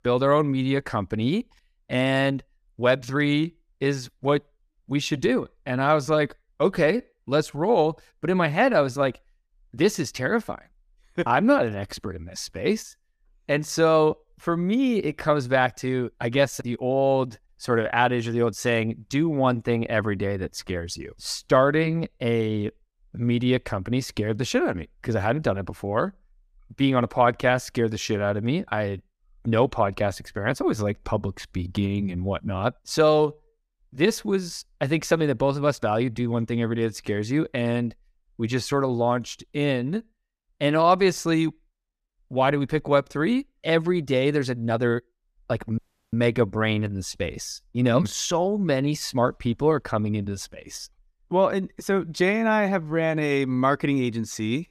build our own media company, and Web3 is what we should do. And I was like, okay, let's roll. But in my head, I was like, this is terrifying. I'm not an expert in this space. And so for me, it comes back to, I guess, the old sort of adage or the old saying do one thing every day that scares you. Starting a media company scared the shit out of me because I hadn't done it before. Being on a podcast scared the shit out of me. I had no podcast experience, always like public speaking and whatnot. So this was, I think, something that both of us valued do one thing every day that scares you. And we just sort of launched in. And obviously, why do we pick Web3? Every day there's another like mega brain in the space. You know, mm. so many smart people are coming into the space. Well, and so Jay and I have ran a marketing agency